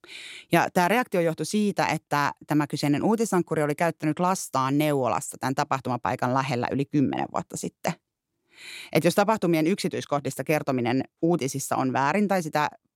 Ja tämä reaktio johtui siitä, että tämä kyseinen uutisankuri oli käyttänyt lastaan neulassa tämän tapahtumapaikan lähellä yli kymmenen vuotta sitten. Että jos tapahtumien yksityiskohdista kertominen uutisissa on väärin tai sitä